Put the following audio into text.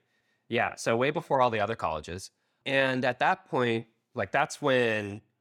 Yeah, so way before all the other colleges. And at that point, like that's when